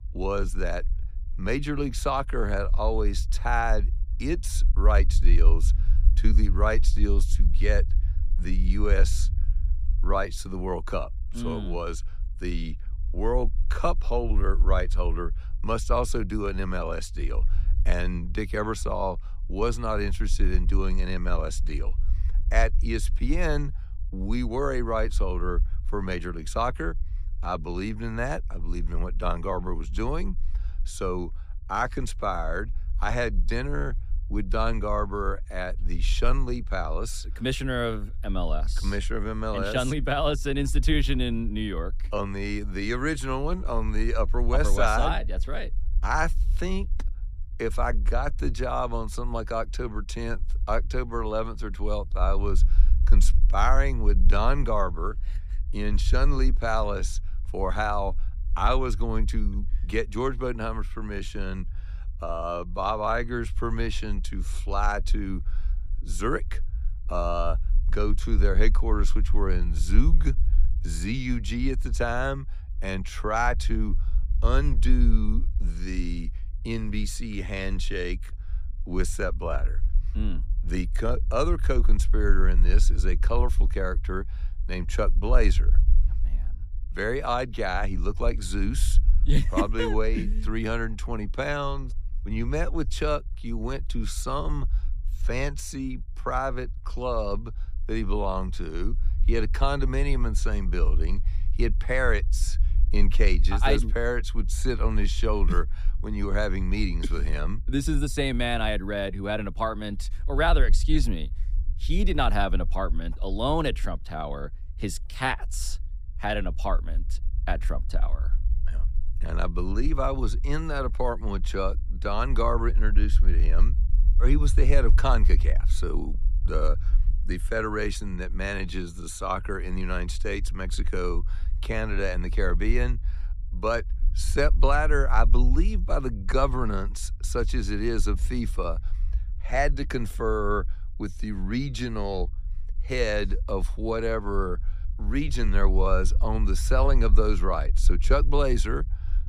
was that Major League Soccer had always tied its rights deals to the rights deals to get the U.S. rights to the World Cup. So mm. it was the World Cup holder, rights holder must also do an MLS deal. And Dick eversole was not interested in doing an MLS deal. At ESPN, we were a rights holder for Major League Soccer. I believed in that. I believed in what Don Garber was doing. So I conspired. I had dinner with Don Garber at the Shun Palace, Commissioner of MLS, Commissioner of MLS, and Shun Palace, an institution in New York, on the the original one on the Upper West Side. Upper West side. side, that's right. I think. If I got the job on something like October 10th, October 11th, or 12th, I was conspiring with Don Garber in Shun Lee Palace for how I was going to get George Bodenheimer's permission, uh, Bob Iger's permission to fly to Zurich, uh, go to their headquarters, which were in Zug, Z U G at the time, and try to undo the. NBC handshake with Seth Blatter. Mm. The co- other co-conspirator in this is a colorful character named Chuck Blazer. Oh, man, very odd guy. He looked like Zeus. He probably weighed three hundred and twenty pounds. When you met with Chuck, you went to some fancy private club that he belonged to. He had a condominium in the same building. He had parrots. In cages. I, those parrots would sit on his shoulder when you were having meetings with him. This is the same man I had read who had an apartment, or rather, excuse me, he did not have an apartment alone at Trump Tower. His cats had an apartment at Trump Tower. Yeah. And I believe I was in that apartment with Chuck. Don Garber introduced me to him, or he was the head of CONCACAF. So the. The federation that manages the soccer in the United States, Mexico, Canada, and the Caribbean. But Sepp Blatter, I believe, by the governance such as it is of FIFA, had to confer with the regional head of whatever region there was on the selling of those rights. So Chuck Blazer,